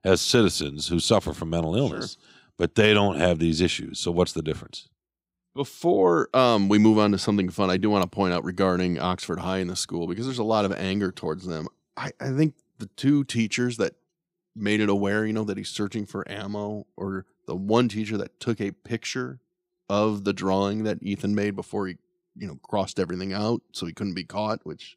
has citizens who suffer from mental illness sure. but they don't have these issues so what's the difference before um, we move on to something fun i do want to point out regarding oxford high in the school because there's a lot of anger towards them I, I think the two teachers that made it aware you know that he's searching for ammo or the one teacher that took a picture of the drawing that ethan made before he you know crossed everything out so he couldn't be caught which